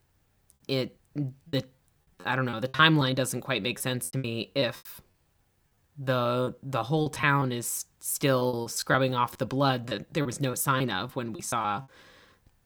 it, the, I don't know. The timeline doesn't quite make sense to me. If the the whole town is still scrubbing off the blood that there was no sign of when we saw